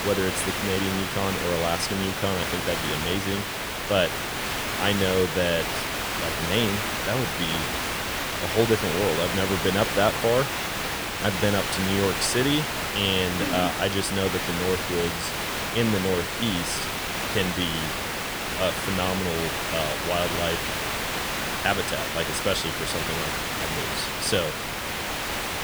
whether it's the Canadian Yukon or Alaskan Yukon. I think that'd be amazing. But I know that, like Maine, that would be a whole different world. I've never been up that far. I've been up to New York City and mm-hmm. uh, I just know that the Northwoods in the Northeast can be a phenomenal uh, wildlife habitat, like, especially for something like a moose. So